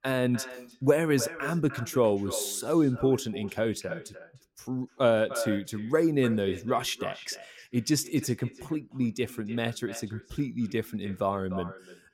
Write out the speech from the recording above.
And whereas amber control was so important in Cota to uh, to to rein in those rush decks, it just it's a completely different matter. It's a completely different environment.